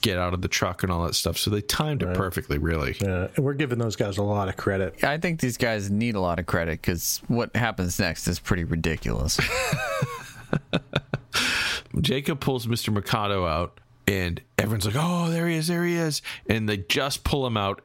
get out of the truck and all that stuff. So they timed right. it perfectly, really. yeah, we're giving those guys a lot of credit. I think these guys need a lot of credit because what happens next is pretty ridiculous. Jacob pulls Mr. mikado out and everyone's like oh there he is there he is and they just pull him out